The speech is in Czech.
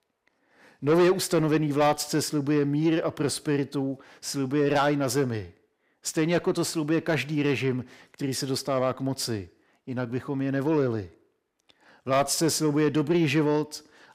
Nově ustanovený vládce slubuje mír a prosperitu, slubuje ráj na zemi. Stejně jako to slubuje každý režim, který se dostává k moci. Jinak bychom je nevolili. Vládce slubuje dobrý život